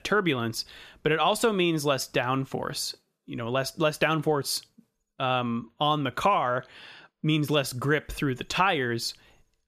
turbulence. But it also means less downforce. You know, less less downforce um, on the car means less grip through the tires.